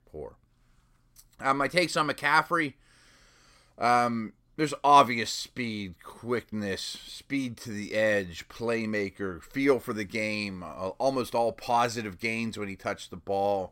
poor. Um, my takes on McCaffrey um, there's obvious speed, quickness, speed to the edge, playmaker, feel for the game, uh, almost all positive gains when he touched the ball.